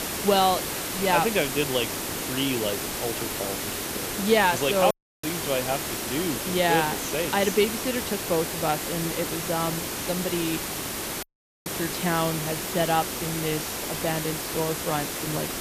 Well, yeah. I think I did like three like altar calls as a kid. Yeah. It was like so, how these do I have to do for yeah, goodness sakes? I had a babysitter took both of us and it was um somebody coming through town had set up in this abandoned storefront some like